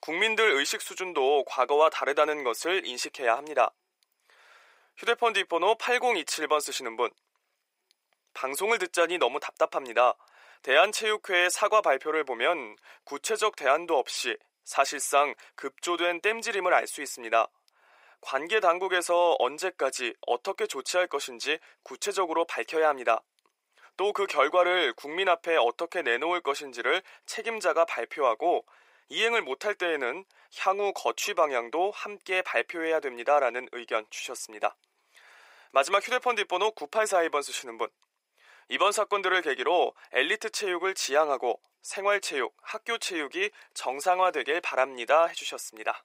국민들 의식 수준도 과거와 다르다는 것을 인식해야 합니다. 휴대폰 뒷번호 8027번 쓰시는 분. 방송을 듣자니 너무 답답합니다. 대한체육회의 사과 발표를 보면 구체적 대안도 없이 사실상 급조된 땜질임을 알수 있습니다. 관계당국에서 언제까지 어떻게 조치할 것인지 구체적으로 밝혀야 합니다. 또그 결과를 국민 앞에 어떻게 내놓을 것인지를 책임자가 발표하고 이행을 못할 때에는 향후 거취 방향도 함께 발표해야 됩니다. 라는 의견 주셨습니다. 마지막 휴대폰 뒷번호 9842번 쓰시는 분. 이번 사건들을 계기로 엘리트 체육을 지향하고 생활체육, 학교체육이 정상화되길 바랍니다 해주셨습니다.